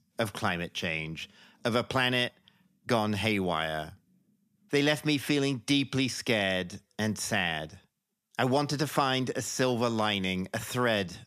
of climate change, of a planet gone haywire. They left me feeling deeply scared and sad. I wanted to find a silver lining, a thread